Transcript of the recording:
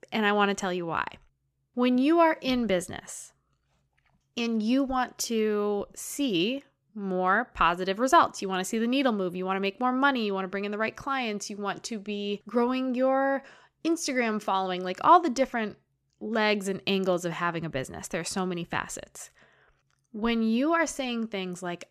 And I want to tell you why. When you are in business and you want to see more positive results, you want to see the needle move, you want to make more money, you want to bring in the right clients, you want to be growing your Instagram following like all the different Legs and angles of having a business. There are so many facets. When you are saying things like,